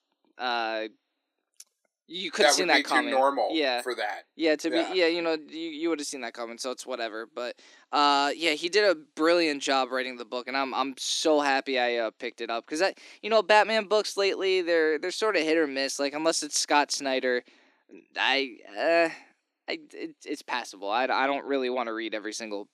Uh, you could have seen would be that coming. normal yeah for that yeah to yeah. be yeah you know you, you would have seen that coming so it's whatever but uh yeah he did a brilliant job writing the book and i'm i'm so happy i uh picked it up because i you know batman books lately they're they're sort of hit or miss like unless it's scott snyder i uh I, it, it's passable. I, I don't really want to read every single